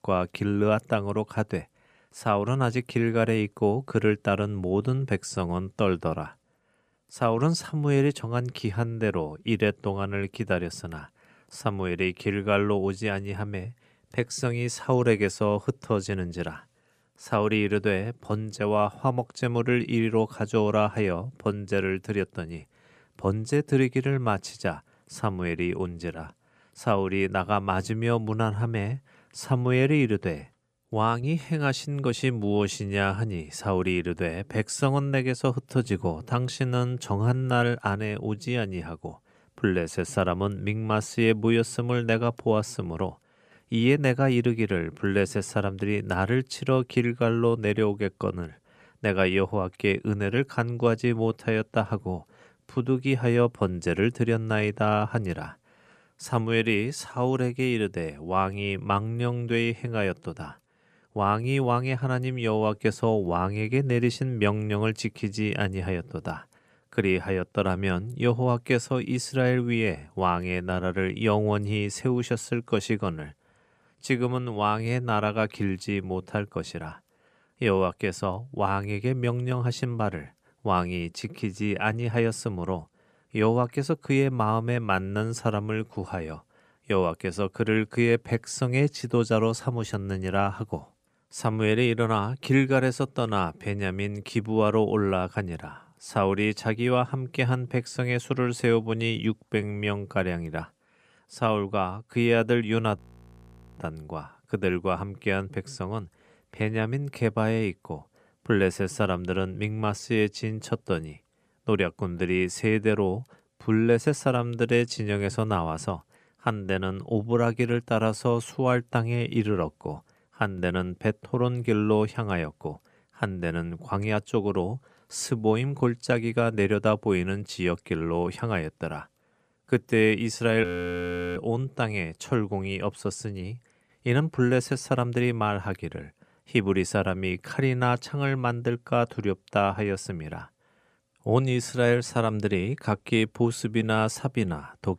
길르앗 땅으로 가되 사울은 아직 길갈에 있고 그를 따른 모든 백성은 떨더라 사울은 사무엘이 정한 기한대로 이랫동안을 기다렸으나 사무엘이 길갈로 오지 아니하며 백성이 사울에게서 흩어지는지라 사울이 이르되 번제와 화목제물을 이리로 가져오라 하여 번제를 드렸더니 번제 드리기를 마치자 사무엘이 온지라 사울이 나가 맞으며 무난하며 사무엘이 이르되 왕이 행하신 것이 무엇이냐 하니 사울이 이르되 백성은 내게서 흩어지고 당신은 정한 날 안에 오지 아니하고 블레셋 사람은 믹마스에 모였음을 내가 보았으므로 이에 내가 이르기를 블레셋 사람들이 나를 치러 길갈로 내려오겠거늘 내가 여호와께 은혜를 간구하지 못하였다 하고 부득이하여 번제를 드렸나이다 하니라 사무엘이 사울에게 이르되 왕이 망령되이 행하였도다 왕이 왕의 하나님 여호와께서 왕에게 내리신 명령을 지키지 아니하였도다 그리하였더라면 여호와께서 이스라엘 위에 왕의 나라를 영원히 세우셨을 것이거늘 지금은 왕의 나라가 길지 못할 것이라 여호와께서 왕에게 명령하신 바를 왕이 지키지 아니하였으므로 여호와께서 그의 마음에 맞는 사람을 구하여 여호와께서 그를 그의 백성의 지도자로 삼으셨느니라 하고 사무엘이 일어나 길갈에서 떠나 베냐민 기부하로 올라가니라 사울이 자기와 함께한 백성의 수를 세어보니 600명가량이라 사울과 그의 아들 유나단과 그들과 함께한 백성은 베냐민 개바에 있고 블레셋 사람들은 믹마스에 진쳤더니 노략군들이 세대로 블레셋 사람들의 진영에서 나와서 한 대는 오브라기를 따라서 수활땅에 이르렀고 한 대는 베토론 길로 향하였고 한 대는 광야 쪽으로 스보임 골짜기가 내려다 보이는 지역길로 향하였더라. 그때 이스라엘 온 땅에 철공이 없었으니 이는 블레셋 사람들이 말하기를 히브리 사람이 칼이나 창을 만들까 두렵다 하였습니다. 온 이스라엘 사람들이 각기 보습이나 삽이나